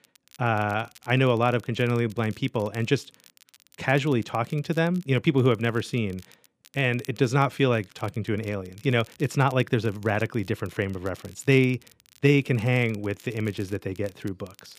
uh, I know a lot of congenitally blind people, and just casually talking to them—you know, people who have never seen—and it does not feel like talking to an alien. You know, it's not like there's a radically different frame of reference. They they can hang with the images that they get through books.